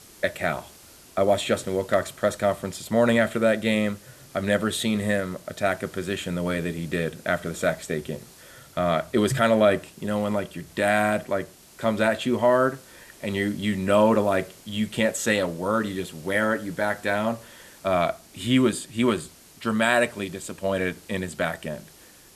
at Cal. I watched Justin Wilcox's press conference this morning after that game. I've never seen him attack a position the way that he did after the Sac State game. Uh, it was kind of like, you know, when like your dad like comes at you hard, and you you know to like you can't say a word you just wear it you back down, uh, he was he was dramatically disappointed in his back end.